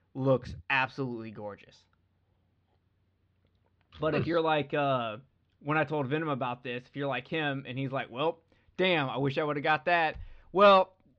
looks absolutely gorgeous. But if you're like, uh, when I told Venom about this, if you're like him and he's like, "Well, damn, I wish I would have got that." Well,